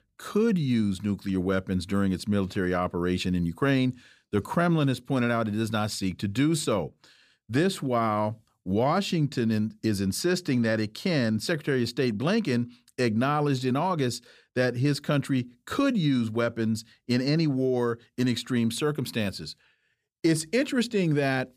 could use nuclear weapons during its military operation in Ukraine, the Kremlin has pointed out it does not seek to do so. This while Washington is insisting that it can. Secretary of State Blinken acknowledged in August that his country could use weapons in any war in extreme circumstances. It's interesting that